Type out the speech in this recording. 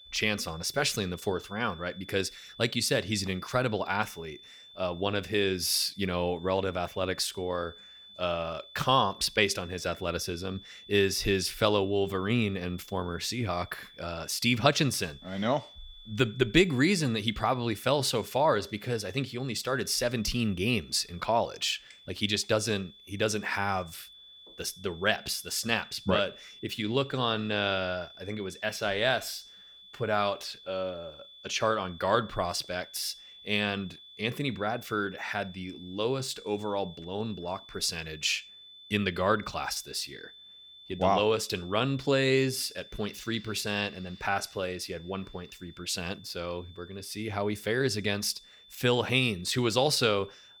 Chance on, especially in the fourth round, right? Because, like you said, he's an incredible athlete. Uh, one of his, you know, relative athletic score uh, comps based on his athleticism is his fellow Wolverine and former Seahawk, uh, Steve Hutchinson. I know the the big reason that he probably fell so far is because I think he only started seventeen games in college. Like he just doesn't he doesn't have the the reps, the snaps. Right. But if you look on, uh, I think it was SIS. Put out uh, a chart on guard prospects, and Anthony Bradford had the lowest overall blown block percentage in the guard class this year. He had wow. the lowest in run plays at 0.3%, and then pass plays, he had 1.3%. So we're going to see how he fares against Phil Haynes, who was also